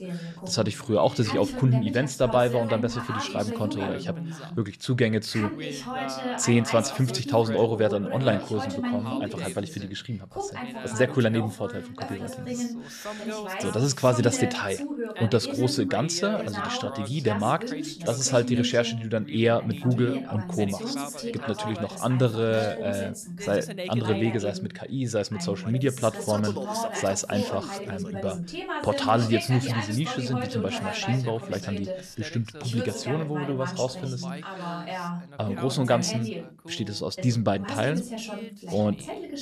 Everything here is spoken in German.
Das hatte ich früher auch, dass ich auf Kunden-Events dabei war und dann besser für die schreiben konnte oder ich habe wirklich Zugänge zu. 10, 20, 50.000 Euro wert an Online-Kursen bekommen, einfach halt, weil ich für die geschrieben habe, was, was ein sehr cooler Nebenvorteil von Copywriting ist. Ja. So, das ist quasi das Detail. Und das große Ganze, also die Strategie, der Markt, das ist halt die Recherche, die du dann eher mit Google und Co. machst. Gibt natürlich noch andere, äh, sei, andere Wege, sei es mit KI, sei es mit Social-Media-Plattformen, sei es einfach ähm, über Portale, die jetzt nur für diese Nische sind, wie zum Beispiel Maschinenbau. Vielleicht haben die bestimmte Publikationen, wo du was rausfindest. Aber Im Großen und Ganzen besteht es aus diesen beiden Teilen. Und